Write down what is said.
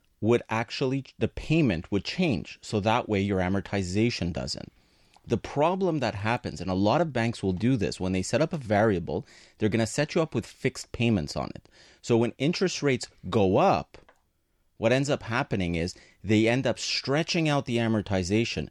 would actually the payment would change so that way your amortization doesn't the problem that happens and a lot of banks will do this when they set up a variable they're going to set you up with fixed payments on it so when interest rates go up what ends up happening is they end up stretching out the amortization